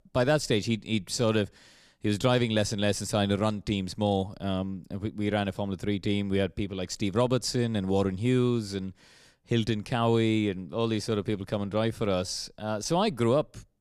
uh, by that stage, he he sort of he was driving less and less and starting to run teams more. Um, and we we ran a Formula Three team. We had people like Steve Robertson and Warren Hughes and Hilton Cowie and all these sort of people come and drive for us. Uh, so I grew up